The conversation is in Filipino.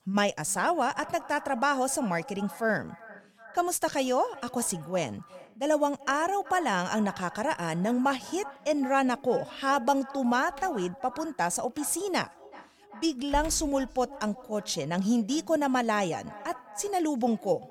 May asawa at nagtatrabaho sa marketing firm. Kamusta kayo? Ako si Gwen. Dalawang araw pa lang ang nakakaraan ng mahit and run ako habang tumatawid papunta sa opisina. Biglang sumulpot ang kotse nang hindi ko na malayan at sinalubong ko.